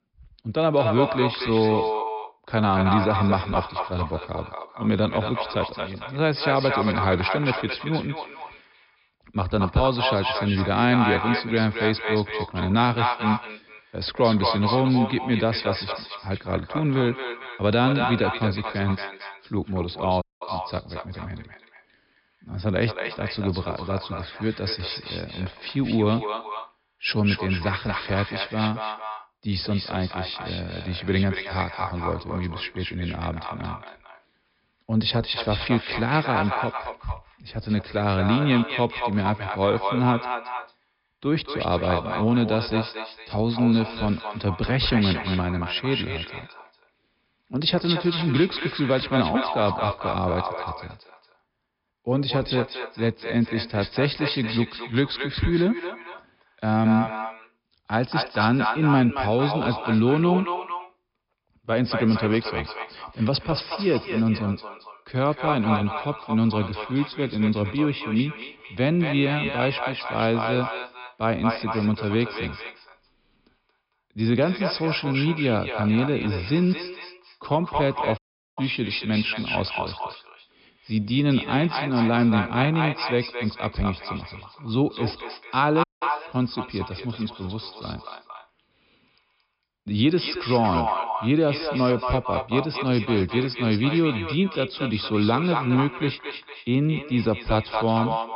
Und dann aber auch wirklich so, keine Ahnung, die Sachen machen, auf die ich gerade Bock habe. Und mir dann auch wirklich Zeit abgeben. Das heißt, ich arbeite irgendwie eine halbe Stunde, 40 Minuten, mache dann eine Pause, schalte das Handy wieder ein, gehe auf Instagram, Facebook, check meine Nachrichten, scroll ein bisschen rum, gib mir das, was ich halt gerade tun will. Aber dann wieder konsequent Flugmodus aus und zack, weg mit dem Handy. Das hat echt dazu, gebra- dazu geführt, dass ich äh, um 4 Uhr schon mit den Sachen fertig war, die ich sonst eigentlich, äh, die ich über den ganzen Tag machen wollte, irgendwie bis spät in den Abend hinein. Und ich, hat, ich war viel klarer im Kopf. Ich hatte eine klare Linie im Kopf, die mir einfach geholfen hat, durchzuarbeiten, ohne dass ich tausende von Unterbrechungen in meinem Schädel hatte. Und ich hatte natürlich ein Glücksgefühl, weil ich meine Aufgaben abgearbeitet hatte. Und ich hatte letztendlich tatsächliche Glücksgefühle, ähm, als ich dann in meinen Pausen als Belohnung bei Instagram unterwegs war. Denn was passiert in unserem Körper, in unserem Kopf, in unserer Gefühlswelt, in unserer Biochemie, wenn wir beispielsweise bei Instagram unterwegs sind? Diese ganzen Social-Media-Kanäle sind komplett auf Psyche des Menschen ausgerichtet. Sie dienen einzig und allein den einigen Zweck uns abhängig zu machen. So ist alles konzipiert, das muss uns bewusst sein. Jedes Scrollen, jedes neue Pop-up, jedes neue Bild, jedes neue Video dient dazu, dich so lange wie möglich in dieser Plattform